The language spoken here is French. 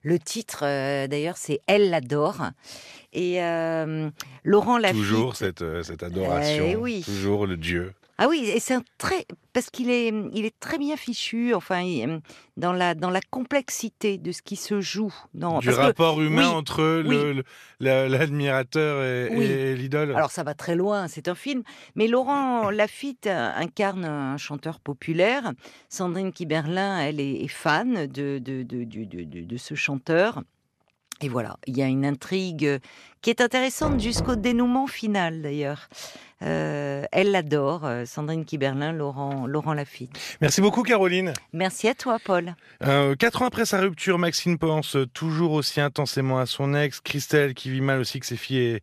le titre euh, d'ailleurs c'est elle l'adore et euh, Laurent Lafitte toujours cette cette adoration euh, oui. toujours le dieu ah oui, et c'est un très, parce qu'il est, il est très bien fichu enfin dans la, dans la complexité de ce qui se joue. Dans, du rapport que, humain oui, entre oui. Le, le, l'admirateur et, oui. et l'idole. Alors ça va très loin, c'est un film. Mais Laurent Lafitte incarne un chanteur populaire. Sandrine Kiberlin, elle, est fan de, de, de, de, de, de ce chanteur. Et voilà, il y a une intrigue qui est intéressante jusqu'au dénouement final, d'ailleurs. Euh, elle l'adore, Sandrine Kiberlin, Laurent Lafitte. Laurent Merci beaucoup Caroline. Merci à toi Paul. Euh, quatre ans après sa rupture, Maxine pense toujours aussi intensément à son ex, Christelle qui vit mal aussi que ses filles